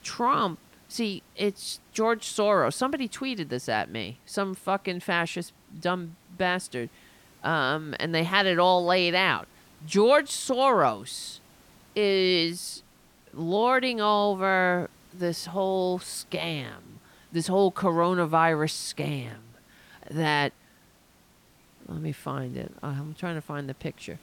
trump see it's george soros somebody tweeted this at me some fucking fascist dumb bastard um and they had it all laid out george soros is Lording over this whole scam, this whole coronavirus scam that, let me find it. I'm trying to find the picture.